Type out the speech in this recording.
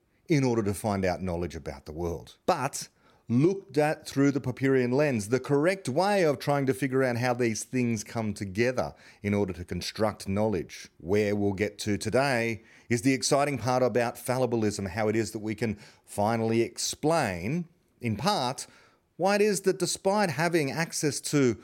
In order to find out knowledge about the world. But, looked at through the Popperian lens, the correct way of trying to figure out how these things come together in order to construct knowledge. Where we'll get to today is the exciting part about fallibilism how it is that we can finally explain, in part, why it is that despite having access to